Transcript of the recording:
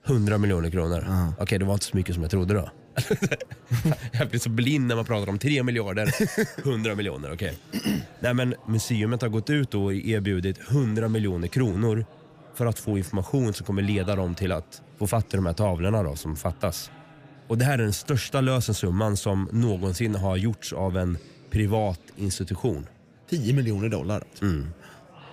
100 miljoner kronor, uh-huh. okej okay, det var inte alltså så mycket som jag trodde då. jag blir så blind när man pratar om tre miljarder, 100 miljoner, okej. Okay. Nej men museumet har gått ut och erbjudit 100 miljoner kronor för att få information som kommer leda dem till att få fatta de här tavlorna då, som fattas. Och det här är den största lösensumman som någonsin har gjorts av en privat institution. 10 miljoner dollar. Mm.